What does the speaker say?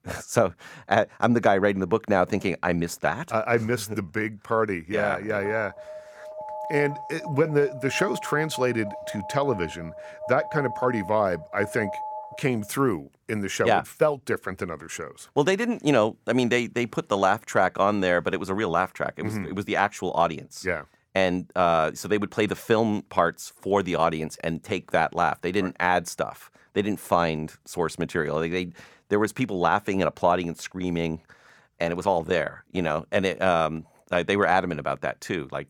so i'm the guy writing the book now thinking i missed that i, I missed the big party yeah yeah. yeah yeah and it, when the the show's translated to television that kind of party vibe i think Came through in the show. It yeah. felt different than other shows. Well, they didn't. You know, I mean, they they put the laugh track on there, but it was a real laugh track. It was, mm-hmm. it was the actual audience. Yeah. And uh, so they would play the film parts for the audience and take that laugh. They didn't right. add stuff. They didn't find source material. They, they there was people laughing and applauding and screaming, and it was all there. You know, and it. Um, uh, they were adamant about that too. Like